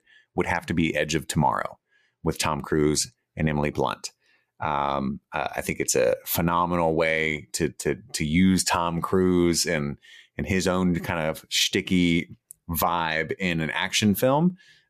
would have to be edge of tomorrow with tom cruise and emily blunt. Um, uh, i think it's a phenomenal way to to, to use tom cruise and, and his own kind of sticky vibe in an action film.